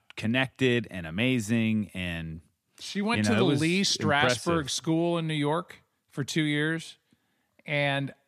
connected and amazing and, she went you know, to the lee strasberg school in new york for two years and